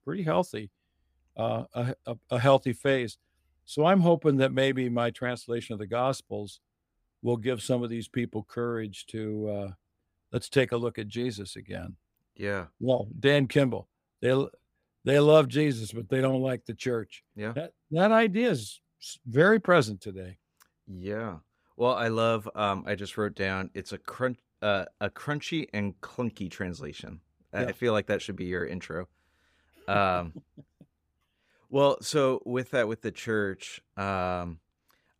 pretty healthy, uh, a, a healthy phase. So I'm hoping that maybe my translation of the Gospels will give some of these people courage to uh, let's take a look at Jesus again. Yeah. Well, Dan Kimball, they, they love Jesus, but they don't like the church. Yeah. That, that idea is very present today. Yeah. Well, I love, um, I just wrote down it's a crunch. Uh, a crunchy and clunky translation yeah. i feel like that should be your intro um, well so with that with the church um,